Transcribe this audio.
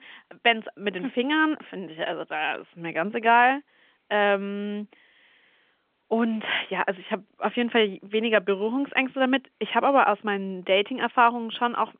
Wenn es mit den Fingern, finde ich, also da ist mir ganz egal. Ähm Und ja, also ich habe auf jeden Fall weniger Berührungsängste damit. Ich habe aber aus meinen Dating-Erfahrungen schon auch